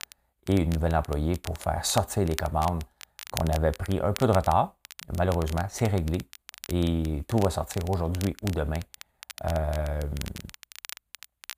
et une nouvelle employée pour faire sortir les commandes qu'on avait pris un peu de retard. Malheureusement, c'est réglé. Et tout va sortir aujourd'hui ou demain.